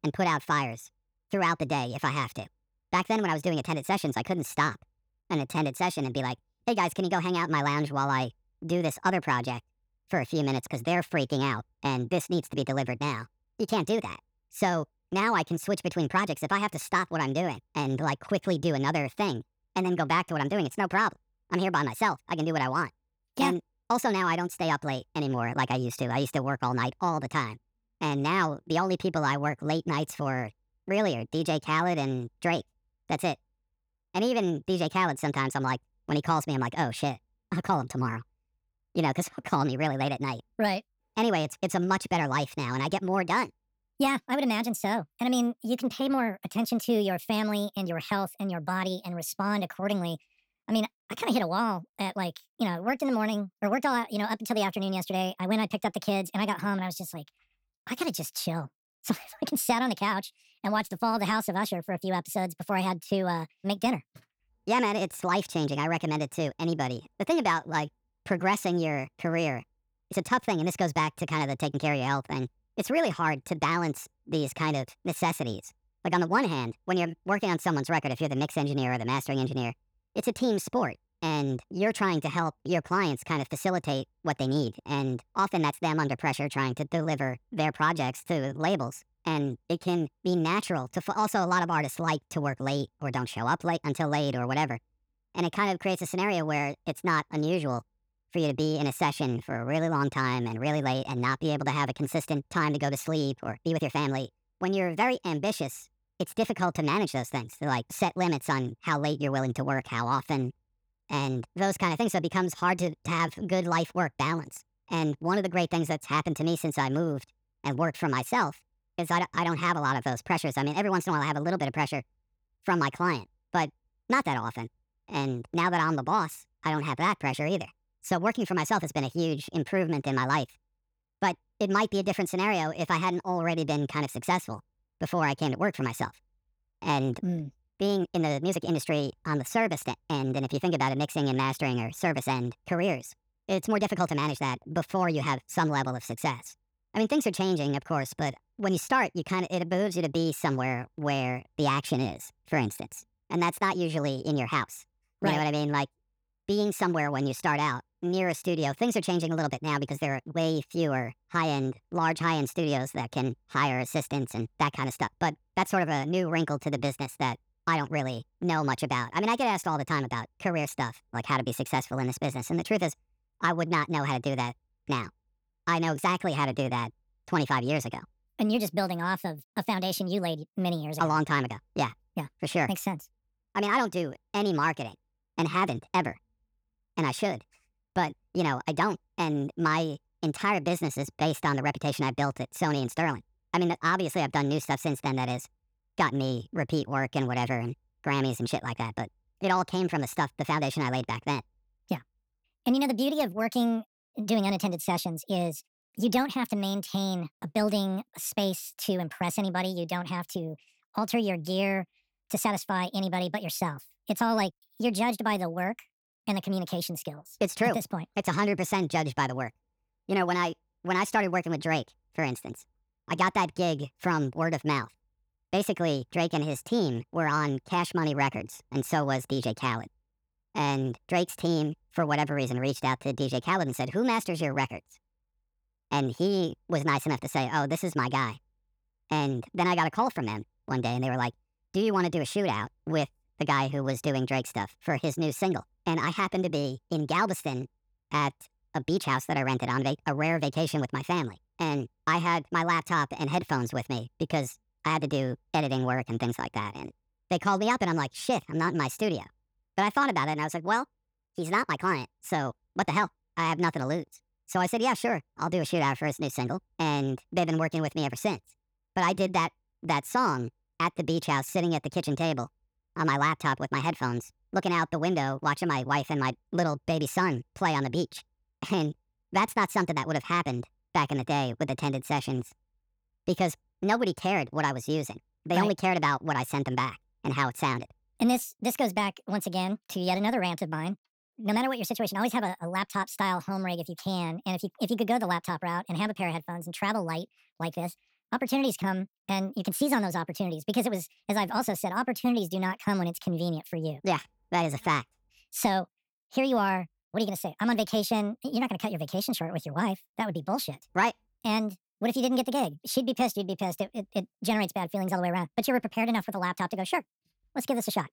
and put out fires throughout the day if I have to. Back then, when I was doing attended sessions, I couldn't stop an attended session and be like, hey guys, can you go hang out in my lounge while I do this other project for a few minutes? Because they're freaking out and this needs to be delivered now. You can't do that. So now I can switch between projects if I have to stop what I'm doing. And like quickly do another thing and then go back to what I'm doing. It's no problem. I'm here by myself. I can do what I want. Yeah. And also now I don't stay up late anymore like I used to. I used to work all night, all the time. And now the only people I work late nights for really are DJ Khaled and Drake. That's it. And even DJ Khaled, sometimes I'm like, when he calls me, I'm like, oh shit i'll call him tomorrow you know because he'll call me really late at night right anyway it's it's a much better life now and i get more done yeah i would imagine so and i mean you can pay more attention to your family and your health and your body and respond accordingly i mean i kind of hit a wall at like you know worked in the morning or worked all out you know up until the afternoon yesterday i went i picked up the kids and i got home and i was just like i gotta just chill so if i can sit on the couch and watch the fall of the house of usher for a few episodes before i had to uh, make dinner. yeah man it's life-changing i recommend it to anybody the thing about like progressing your career it's a tough thing and this goes back to kind of the taking care of your health thing it's really hard to balance these kind of necessities. Like on the one hand, when you're working on someone's record, if you're the mix engineer or the mastering engineer, it's a team sport and you're trying to help your clients kind of facilitate what they need. And often that's them under pressure trying to deliver their projects to labels. And it can be natural to fo- also, a lot of artists like to work late or don't show up late until late or whatever and it kind of creates a scenario where it's not unusual for you to be in a session for a really long time and really late and not be able to have a consistent time to go to sleep or be with your family when you're very ambitious it's difficult to manage those things to like set limits on how late you're willing to work how often and those kind of things so it becomes hard to, to have good life work balance and one of the great things that's happened to me since I moved and worked for myself is I, d- I don't have a lot of those pressures. I mean, every once in a while I have a little bit of pressure from my client, but not that often. And now that I'm the boss, I don't have that pressure either. So working for myself has been a huge improvement in my life. But it might be a different scenario if I hadn't already been kind of successful before I came to work for myself. And mm. being in the music industry on the service end, and if you think about it, mixing and mastering or service end careers, it's more difficult to manage that before you have some level of success. I mean, things are changing, of course, but when you start, you kind of it behooves you to be somewhere where the action is, for instance. And that's not usually in your house. You right. know what I mean? Like being somewhere when you start out near a studio, things are changing a little bit now because there are way fewer high end, large high end studios that can hire assistants and that kind of stuff. But that's sort of a new wrinkle to the business that I don't really know much about. I mean, I get asked all the time about career stuff, like how to be successful in this business. And the truth is, I would not know how to do that now. I know exactly how to do that 25 years ago. And you're just building off of a foundation you laid many years ago. A long time ago. Yeah. Yeah. For sure. Makes sense. I mean, I don't do any marketing and haven't ever. And I should, but, you know, I don't. And my entire business is based on the reputation I built at Sony and Sterling. I mean, obviously, I've done new stuff since then that has gotten me repeat work and whatever and Grammys and shit like that, but it all came from the stuff, the foundation I laid back then. Yeah. And you know, the beauty of working and doing unattended sessions is you don't have to maintain a building a space to impress anybody. You don't have to alter your gear to satisfy anybody but yourself. It's all like you're judged by the work and the communication skills. It's true at this point. It's 100% judged by the work. You know, when I when I started working with Drake, for instance, I got that gig from word of mouth. Basically, Drake and his team were on cash money records, and so was DJ Khaled. And Drake's team for whatever reason reached out to dj khaled and said who masters your records and he was nice enough to say oh this is my guy and then i got a call from them one day and they were like do you want to do a shootout with the guy who was doing drake stuff for his new single and i happened to be in galveston at a beach house that i rented on va- a rare vacation with my family and I had my laptop and headphones with me because I had to do editing work and things like that. And they called me up and I'm like, shit, I'm not in my studio. But I thought about it and I was like, well, he's not my client. So what the hell? I have nothing to lose. So I said, yeah, sure. I'll do a shootout for his new single. And they've been working with me ever since. But I did that, that song. At the beach house, sitting at the kitchen table on my laptop with my headphones, looking out the window, watching my wife and my little baby son play on the beach. And that's not something that would have happened back in the day with attended sessions because nobody cared what I was using, they right. only cared about what I sent them back and how it sounded. And this this goes back once again to yet another rant of mine. No matter what your situation, always have a, a laptop-style home rig if you can. and if you, if you could go the laptop route and have a pair of headphones and travel light like this, opportunities come, and you can seize on those opportunities because it was, as I've also said, opportunities do not come when it's convenient for you. Yeah, that is a fact. So here you are. What are you gonna say? I'm on vacation. You're not gonna cut your vacation short with your wife. That would be bullshit. Right. And what if you didn't get the gig? She'd be pissed, you'd be pissed. It, it it generates bad feelings all the way around. But you were prepared enough with a laptop to go, sure, let's give this a shot.